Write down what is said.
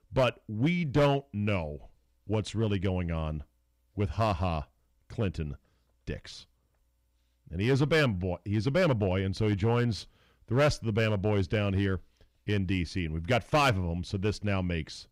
but we don't know what's really going on with ha ha clinton dix and he is a bama boy he's a bama boy and so he joins the rest of the bama boys down here in d.c. and we've got five of them so this now makes